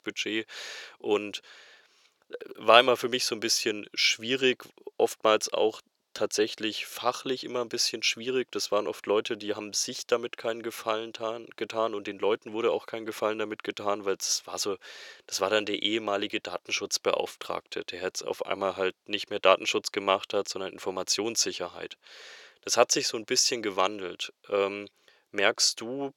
Budget und war immer für mich so ein bisschen schwierig oftmals auch tatsächlich fachlich immer ein bisschen schwierig. Das waren oft Leute, die haben sich damit keinen Gefallen getan, getan und den Leuten wurde auch kein Gefallen damit getan, weil das war so, das war dann der ehemalige Datenschutzbeauftragte, der jetzt auf einmal halt nicht mehr Datenschutz gemacht hat, sondern Informationssicherheit. Das hat sich so ein bisschen gewandelt. Ähm, merkst du